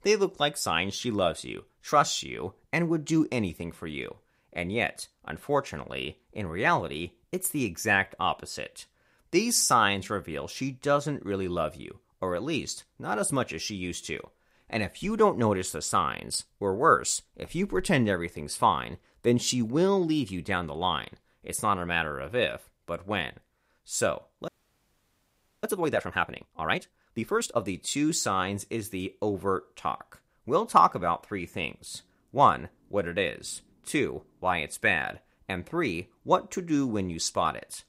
they look like signs she loves you, trusts you, and would do anything for you. And yet, unfortunately, in reality, it's the exact opposite. These signs reveal she doesn't really love you, or at least, not as much as she used to. And if you don't notice the signs, or worse, if you pretend everything's fine, then she will leave you down the line. It's not a matter of if, but when. So, let's avoid that from happening, alright? The first of the two signs is the overt talk. We'll talk about three things one, what it is, two, why it's bad, and three, what to do when you spot it.